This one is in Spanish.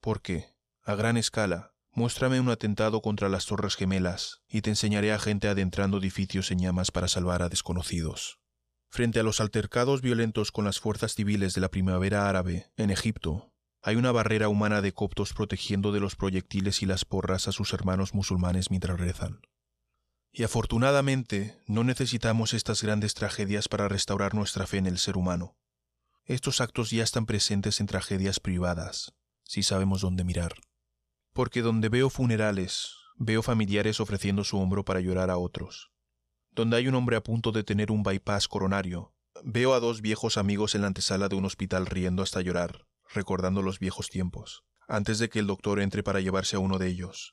¿Por qué? A gran escala. Muéstrame un atentado contra las torres gemelas y te enseñaré a gente adentrando edificios en llamas para salvar a desconocidos. Frente a los altercados violentos con las fuerzas civiles de la primavera árabe, en Egipto, hay una barrera humana de coptos protegiendo de los proyectiles y las porras a sus hermanos musulmanes mientras rezan. Y afortunadamente, no necesitamos estas grandes tragedias para restaurar nuestra fe en el ser humano. Estos actos ya están presentes en tragedias privadas, si sabemos dónde mirar. Porque donde veo funerales, veo familiares ofreciendo su hombro para llorar a otros. Donde hay un hombre a punto de tener un bypass coronario, veo a dos viejos amigos en la antesala de un hospital riendo hasta llorar, recordando los viejos tiempos, antes de que el doctor entre para llevarse a uno de ellos,